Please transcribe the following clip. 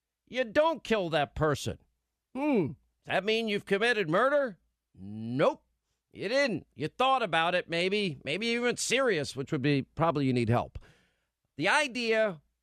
You don't kill that person. Hmm. Does that mean you've committed murder? Nope, you didn't. You thought about it, maybe, maybe even serious, which would be probably you need help. The idea